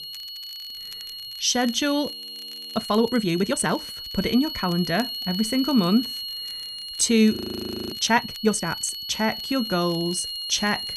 Schedule a follow up review with yourself, put it in your calendar every single month to check your stats, check your goals, check